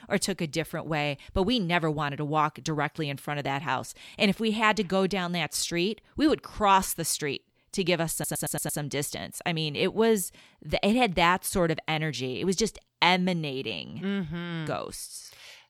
or took a different way, but we never wanted to walk directly in front of that house. And if we had to go down that street, we would cross the street. To give us some distance. I mean, it was, the, it had that sort of energy. It was just emanating mm-hmm. ghosts.